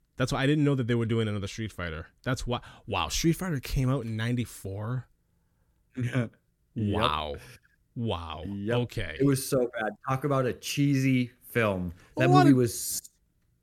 That's why I didn't know that they were doing another Street Fighter. That's why. Wow. Street Fighter came out in '94. Yeah. wow. Yep wow yep. okay it was so bad talk about a cheesy film that what movie was